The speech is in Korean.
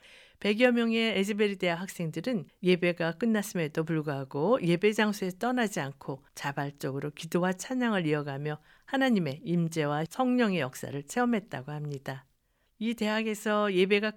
(100여 명의) 에즈베리 대학 학생들은 예배가 끝났음에도 불구하고 예배 장소에 떠나지 않고 자발적으로 기도와 찬양을 이어가며 하나님의 임재와 성령의 역사를 체험했다고 합니다 이 대학에서 예배가